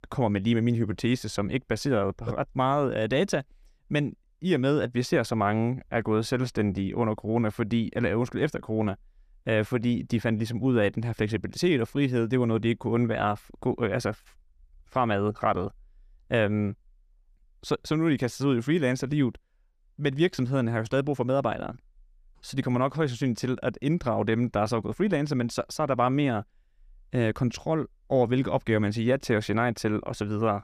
kommer med lige med min hypotese, som ikke baseret på ret meget af data, men i og med, at vi ser så mange er gået selvstændige under corona, fordi, eller undskyld, efter corona, fordi de fandt ligesom ud af, at den her fleksibilitet og frihed, det var noget, de ikke kunne undvære f- ko- øh, altså f- fremadrettet. Um, så, så nu er de kastet ud i freelancerlivet, men virksomhederne har jo stadig brug for medarbejdere, så de kommer nok højst sandsynligt til at inddrage dem, der er så gået freelancer, men så, så er der bare mere uh, kontrol over, hvilke opgaver man siger ja til og siger nej til osv.